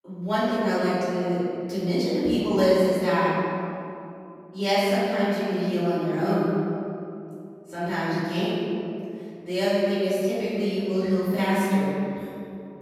one thing i like to to mention to people is is that Yes, sometimes you can heal on your own. Sometimes you can't. The other thing is, typically, you will heal faster